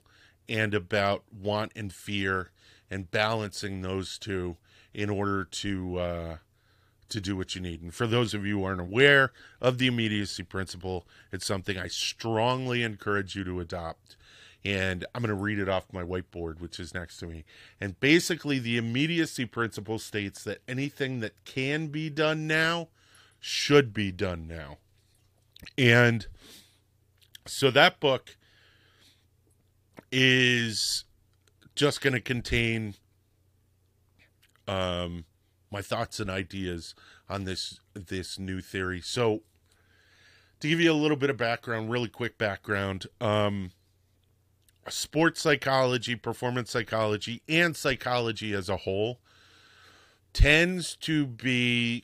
and about want and fear and balancing those two in order to uh to do what you need and for those of you who aren 't aware of the immediacy principle it 's something I strongly encourage you to adopt. And I'm going to read it off my whiteboard, which is next to me. And basically, the immediacy principle states that anything that can be done now should be done now. And so that book is just going to contain um, my thoughts and ideas on this this new theory. So, to give you a little bit of background, really quick background. Um, sports psychology, performance psychology and psychology as a whole tends to be